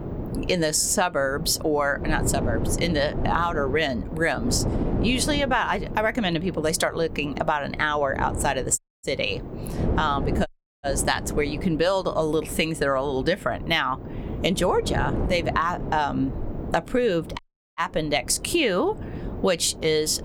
in the suburbs or not suburbs, in the outer rims. Usually about, I, I recommend to people, they start looking about an hour outside of the city uh, because that's where you can build a little things that are a little different. Now, in Georgia, they've, uh, um, approved appendix q which is